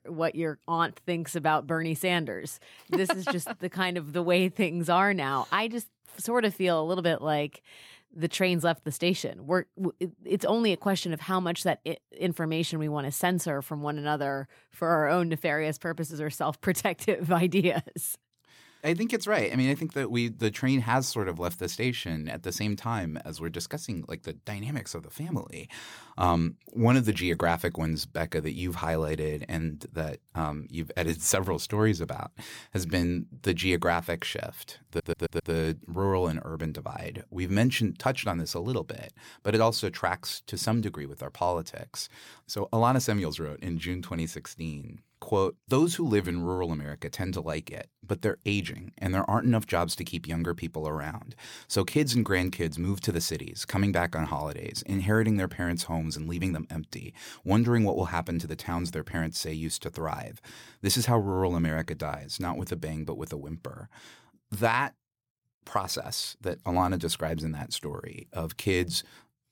what your aunt thinks about bernie sanders this is just the kind of the way things are now i just sort of feel a little bit like the train's left the station we it's only a question of how much that information we want to censor from one another for our own nefarious purposes or self-protective ideas I think it's right. I mean, I think that we the train has sort of left the station. At the same time as we're discussing like the dynamics of the family, um, one of the geographic ones, Becca, that you've highlighted and that um, you've edited several stories about, has been the geographic shift, the rural and urban divide. We've mentioned touched on this a little bit, but it also tracks to some degree with our politics. So Alana Samuels wrote in June 2016. Quote, those who live in rural America tend to like it, but they're aging and there aren't enough jobs to keep younger people around. So kids and grandkids move to the cities, coming back on holidays, inheriting their parents' homes and leaving them empty, wondering what will happen to the towns their parents say used to thrive. This is how rural America dies not with a bang but with a whimper. That process that Alana describes in that story of kids.